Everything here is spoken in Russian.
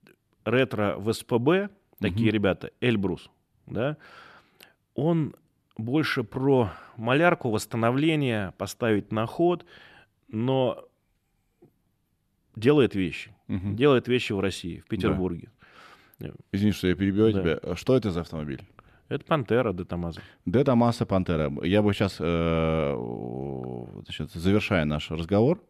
ретро в СПБ, такие mm-hmm. ребята, Эльбрус, да. Он больше про малярку, восстановление, поставить на ход, но делает вещи, uh-huh. делает вещи в России, в Петербурге. Да. Извини, что я перебил да. тебя. Что это за автомобиль? Это Пантера, Де Детамаза, Пантера. Я бы сейчас ä- значит, завершая наш разговор